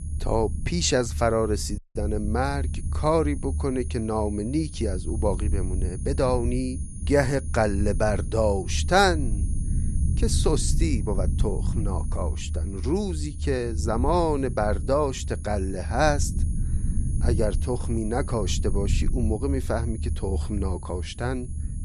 تا پیش از فرا رسیدن مرگ کاری بکنه که نام نیکی از او باقی بمونه بدانی گه قله برداشتن که سستی با و تخم ناکاشتن روزی که زمان برداشت قله هست اگر تخمی نکاشته باشی اون موقع میفهمی که تخم ناکاشتن